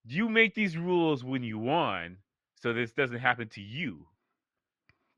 you make these rules when you won so this doesn't happen to you